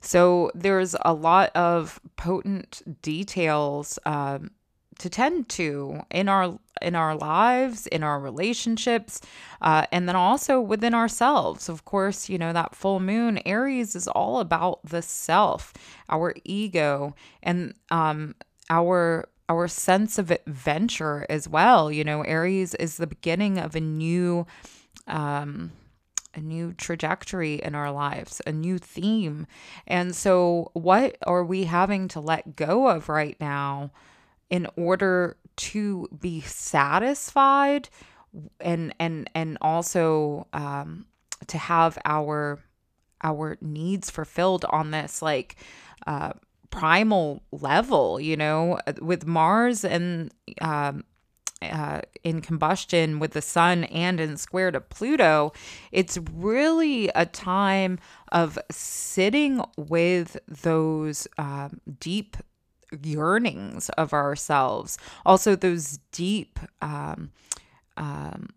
So there's a lot of potent details um, to tend to in our in our lives in our relationships uh, and then also within ourselves of course you know that full moon aries is all about the self our ego and um, our our sense of adventure as well you know aries is the beginning of a new um a new trajectory in our lives a new theme and so what are we having to let go of right now in order to be satisfied, and and and also um, to have our our needs fulfilled on this like uh primal level, you know, with Mars and uh, uh, in combustion with the Sun and in square to Pluto, it's really a time of sitting with those uh, deep yearnings of ourselves also those deep um um